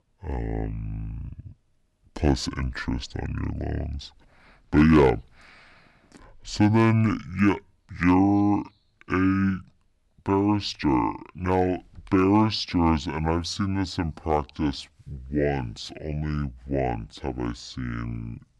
um plus interest on your loans. But yeah. So then, yeah, you're a barrister now. Barristers, and I've seen this in practice once. Only once have I seen